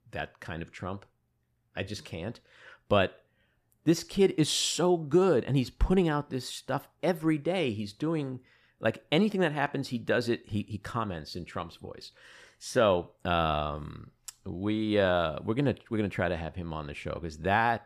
that kind of Trump. I just can't. But this kid is so good and he's putting out this stuff every day. He's doing like anything that happens he does it he, he comments in trump's voice so um, we, uh, we're, gonna, we're gonna try to have him on the show because that